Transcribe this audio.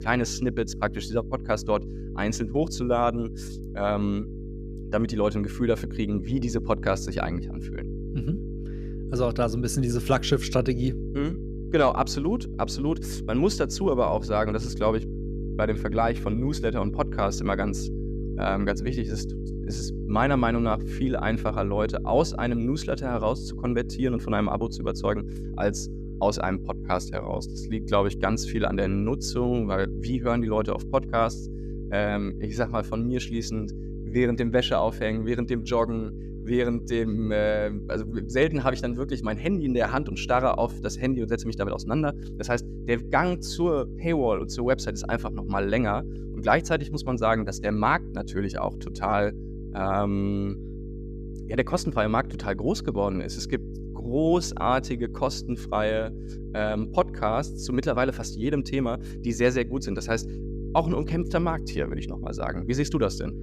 kleine Snippets praktisch dieser Podcast dort einzeln hochzuladen, ähm, damit die Leute ein Gefühl dafür kriegen, wie diese Podcasts sich eigentlich anfühlen. Mhm. Also auch da so ein bisschen diese Flaggschiff-Strategie. Mhm. Genau, absolut, absolut. Man muss dazu aber auch sagen, und das ist, glaube ich, bei dem Vergleich von Newsletter und Podcast immer ganz, ähm, ganz wichtig. Ist, ist es ist meiner Meinung nach viel einfacher, Leute aus einem Newsletter heraus zu konvertieren und von einem Abo zu überzeugen, als aus einem Podcast heraus. Das liegt, glaube ich, ganz viel an der Nutzung, weil wie hören die Leute auf Podcasts? Ähm, ich sage mal von mir schließend, während dem Wäscheaufhängen, während dem Joggen während dem, äh, also selten habe ich dann wirklich mein Handy in der Hand und starre auf das Handy und setze mich damit auseinander. Das heißt, der Gang zur Paywall und zur Website ist einfach nochmal länger. Und gleichzeitig muss man sagen, dass der Markt natürlich auch total, ähm, ja, der kostenfreie Markt total groß geworden ist. Es gibt großartige kostenfreie ähm, Podcasts zu mittlerweile fast jedem Thema, die sehr, sehr gut sind. Das heißt, auch ein umkämpfter Markt hier, würde ich nochmal sagen. Wie siehst du das denn?